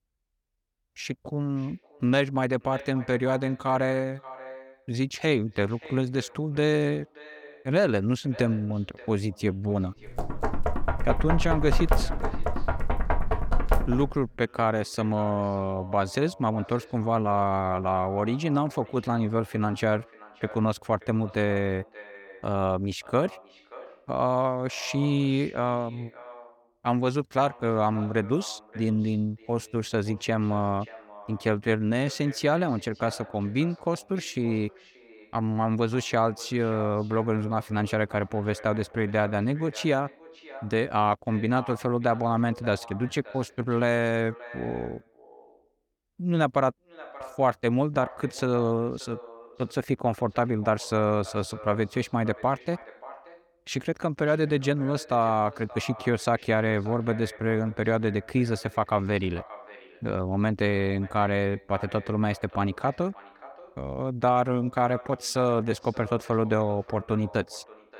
și cum mergi mai departe în perioade în care zici, hei, lucrurile sunt destul de rele, nu suntem într-o poziție bună. Și atunci am găsit lucruri pe care să mă bazez, m-am întors cumva la, la origine am făcut la nivel financiar, recunosc cunosc foarte multe uh, mișcări uh, și uh, am văzut clar că am redus din, din costuri, să zicem... Uh, în cheltuieli neesențiale, am încercat să combin costuri și am, am văzut și alți bloguri în zona financiară care povesteau despre ideea de a negocia, de a combina tot felul de abonamente, de a reduce costurile nu neapărat foarte mult, dar cât să, să tot să fii confortabil, dar să, să, să supraviețuiești mai departe și cred că în perioade de genul ăsta cred că și Kiyosaki are vorbe despre în perioade de criză se fac averile Momente în care poate toată lumea este panicată, dar în care poți să descoperi tot felul de oportunități.